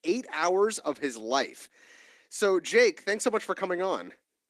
eight hours of his life. So, Jake, thanks so much for coming on.